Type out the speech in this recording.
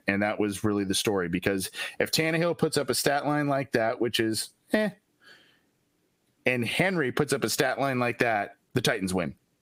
and that was really the story because if Tannehill puts up a stat line like that, which is, eh, and Henry puts up a stat line like that, the Titans win.